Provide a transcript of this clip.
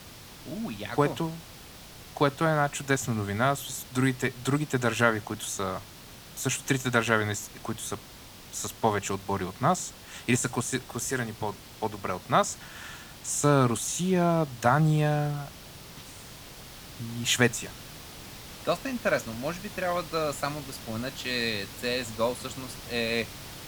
Което, което, е една чудесна новина. Другите, другите държави, които са също трите държави, които са с повече отбори от нас, или са класирани по- по-добре от нас, са Русия, Дания и Швеция. Доста е интересно. Може би трябва да само да спомена, че CSGO всъщност е